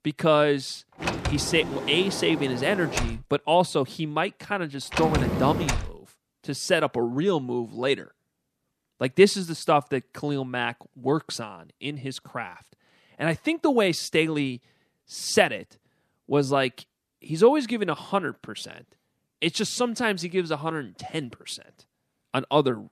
because he's A, saving his energy, but also he might kind of just throw in a dummy move to set up a real move later. Like this is the stuff that Khalil Mack works on in his craft. And I think the way Staley said it was like he's always giving 100%. It's just sometimes he gives 110% on other